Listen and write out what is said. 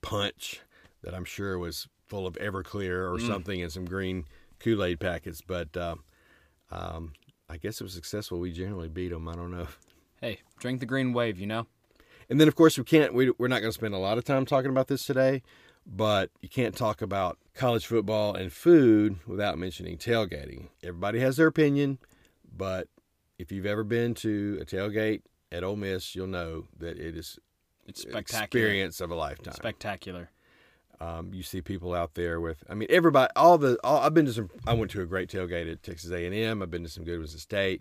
punch that I'm sure was full of Everclear or mm. something and some green Kool-Aid packets. But uh, um, I guess it was successful. We generally beat them. I don't know hey drink the green wave you know and then of course we can't we, we're not going to spend a lot of time talking about this today but you can't talk about college football and food without mentioning tailgating everybody has their opinion but if you've ever been to a tailgate at Ole miss you'll know that it is it's an experience of a lifetime it's spectacular um, you see people out there with i mean everybody all the all, i've been to some i went to a great tailgate at texas a&m i've been to some good ones the